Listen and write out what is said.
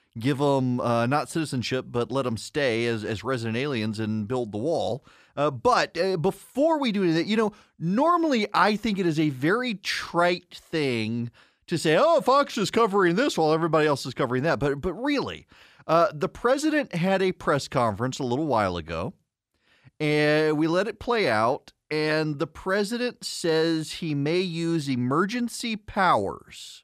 give them uh, not citizenship but let them stay as, as resident aliens and build the wall. Uh, but uh, before we do that you know normally I think it is a very trite thing to say, oh Fox is covering this while everybody else is covering that but but really uh, the president had a press conference a little while ago and we let it play out and the president says he may use emergency powers.